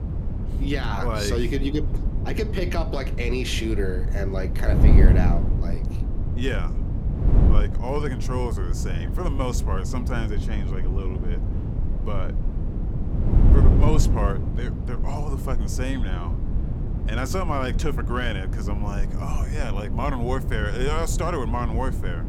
Yeah, like, so you could you could I could pick up like any shooter and like kind of figure it out like. Yeah, like all the controls are the same for the most part. Sometimes they change like a little bit, but for the most part, they're they're all the fucking same now. And that's something I like took for granted because I'm like, oh yeah, like modern warfare. It all started with modern warfare,